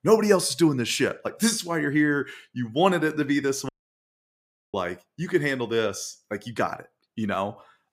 nobody else is doing this shit like this is why you're here you wanted it to be this like you can handle this like you got it you know